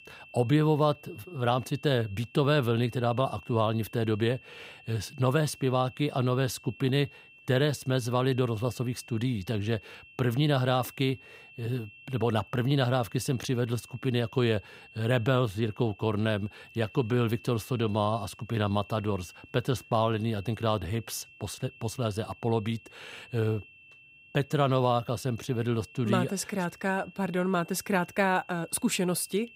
objevovat v rámci té bytové vlny, která byla aktuální v té době, nové zpěváky a nové skupiny, které jsme zvali do rozhlasových studií. Takže první nahrávky, nebo na první nahrávky jsem přivedl skupiny, jako je Rebel s Jirkou Kornem, jako byl Viktor Sodoma a skupina Matadors, Petr Spálený a tenkrát Hips, posléze Apollo Beat. Petra Nováka jsem přivedl do studia. Máte, máte zkrátka zkušenosti